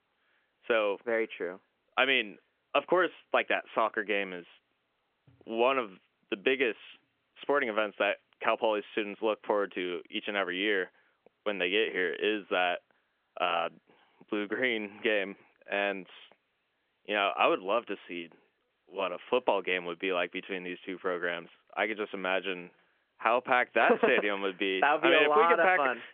So very true. I mean, of course, like that soccer game is one of the biggest sporting events that Cal Poly students look forward to each and every year when they get here. Is that uh, blue green game? And you know, I would love to see what a football game would be like between these two programs. I could just imagine how packed that stadium would be. That would be I a mean, lot if we of pack, fun.